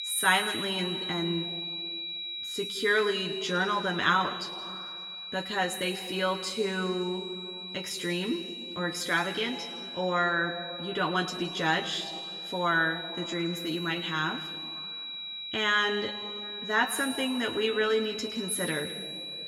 silently and, and securely journal them out because they feel too extreme or extravagant, or you don't want to be judged for the dreams that you might have. And that's something that we really need to consider